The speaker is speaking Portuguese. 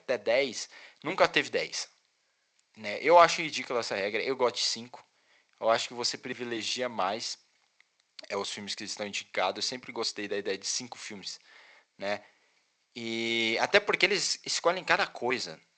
10, nunca teve dez. Né? Eu acho ridículo essa regra, eu gosto de cinco, eu acho que você privilegia mais é os filmes que estão indicados. Eu sempre gostei da ideia de cinco filmes, né? E até porque eles escolhem cada coisa,